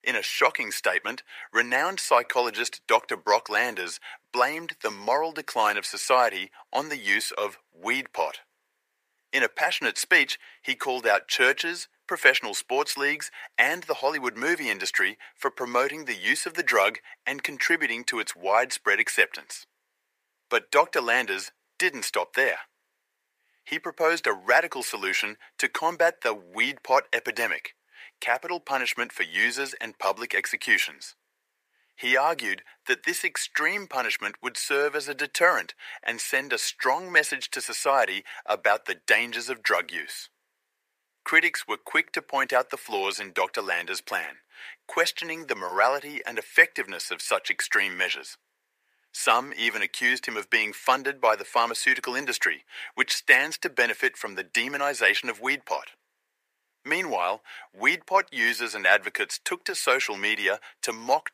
In a shocking statement, renowned psychologist Dr. Brock Landers blamed the moral decline of society on the use of weed pot. In a passionate speech, he called out churches, professional sports leagues, and the Hollywood movie industry for promoting the use of the drug and contributing to its widespread acceptance. But Dr. Landers didn't stop there. He proposed a radical solution to combat the weed pot epidemic, capital punishment for users and public executions. He argued that this extreme punishment would serve as a deterrent and send a strong message to society about the dangers of drug use. Critics were quick to point out the flaws in Dr. Lander's plan, questioning the morality and effectiveness of such extreme measures. Some even accused him of being funded by the pharmaceutical industry, which stands to benefit from the demonization of weed pot. Meanwhile, weed pot users and advocates took to social media to mock